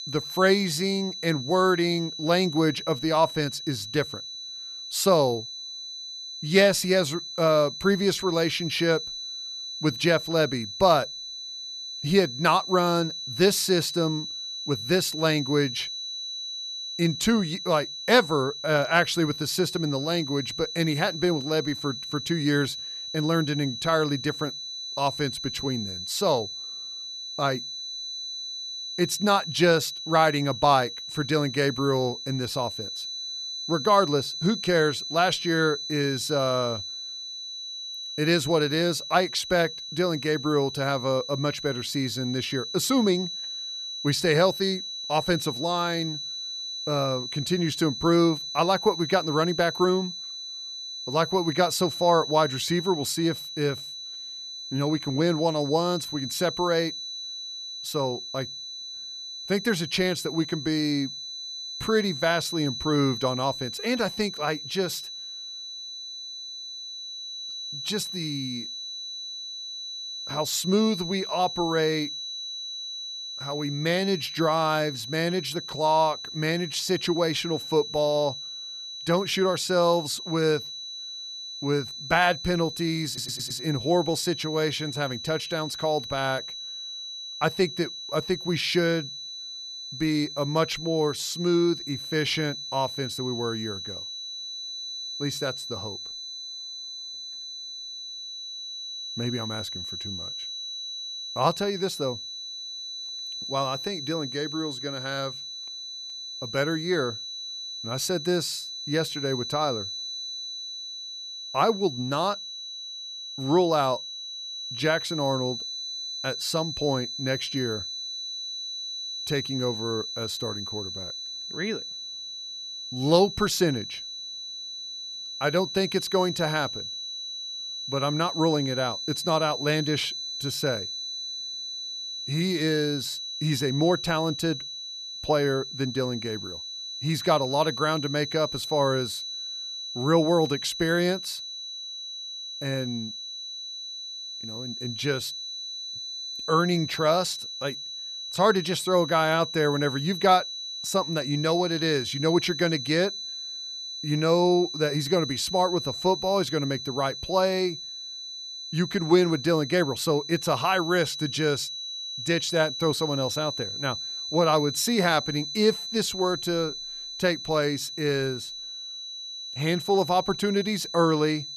The phrasing and wording language of the offense is different. So, yes, he has a previous relationship with Jeff Lebby, but. He had not run this system with this language in two like ever uh, actually with the system and the language, but and he hadn't been with Levy for, for two years and learned an entirely different offense between then. So, like It's not just riding a bike for Dylan Gabriel in this offense. Regardless, who cares? Last year is. uh it is what it is. I expect Dylan Gabriel to have a, a much better season this year, assuming we stay healthy, offensive line uh, continues to improve. I like what we've got in the running back room. I like what we got so far at wide receiver. We'll see if if you know we can win one-on-ones, if we can separate. So I think there's a chance that we can be pretty vastly improved on offense. And I think I like, just – just the how smooth we operate how we manage drives manage the clock manage situational football don't shoot ourselves with with bad penalties in horrible situations having touchdowns called back i think that i think we should be a much more smooth efficient offense than we were a year ago at least that's the hope Maybe I'm asking for too much. I'll tell you this, though. While I think Dylan Gabriel is going to have a better year, and I said this yesterday with Tyler, I will not rule out Jackson Arnold at some point next year taking over as starting quarterback. Really? Low percentage. I don't think it's going to happen but i'm not ruling it out it's not outlandish to say he is he's a more talented player than dylan gabriel he's got a lot of ground to make up as far as real world experience and you know and, and just earning trust like it's hard to just throw a guy out there whenever you've got something that you know what it is you know what you're going to get you know that he's gonna be smart with the football, he's gonna make the right play. You can win with Dylan Gabriel. So it's a high risk to just ditch that and throw someone else out there. Now, what I would see happening if this were to take place is handful of opportunities early